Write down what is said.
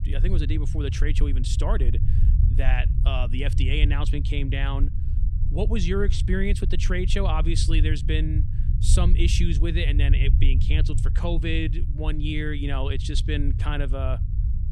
I think it was the day before the trade show even started. That uh, the FDA announcement came down. What was your experience with the trade show? Obviously, there's been some issues with it and then it being canceled for covid one year you know it's just been kind of a